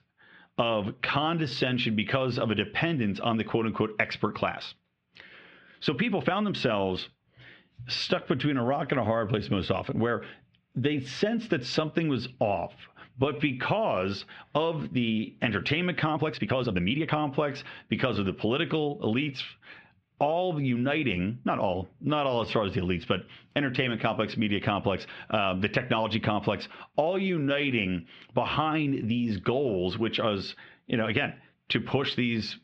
of condescension because of a dependence on the quote-unquote expert class so people found themselves stuck between a rock and a hard place most often where they sensed that something was off but because of the entertainment complex because of the media complex because of the political elites all uniting not all not all as far as the elites but entertainment complex media complex um, the technology complex all uniting behind these goals which was you know again to push these